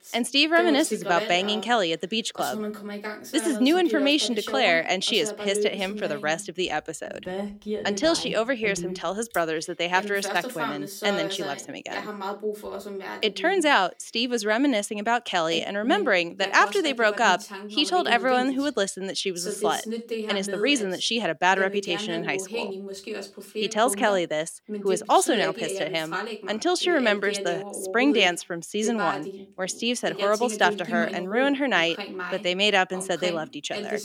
And Steve reminisces about banging Kelly at the beach club. This is new information to Claire, and she is pissed at him for the rest of the episode, until she overhears him tell his brothers that they have to respect women, and then she loves him again. It turns out Steve was reminiscing about Kelly and remembering that after they broke up, he told everyone who would listen that she was a slut and is the reason that she had a bad reputation in high school. He tells Kelly this, who is also now pissed at him, until she remembers the spring dance from season one, where Steve said horrible stuff to her and ruined her night, but they made up and said they loved each other.